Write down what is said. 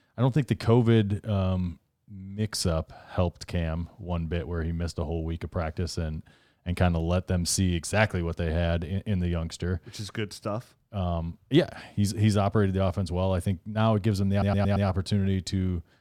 I don't think the COVID um, mix-up helped Cam one bit where he missed a whole week of practice and, and kind of let them see exactly what they had in, in the youngster. Which is good stuff. Um. Yeah, he's he's operated the offense well. I think now it gives him the opportunity to,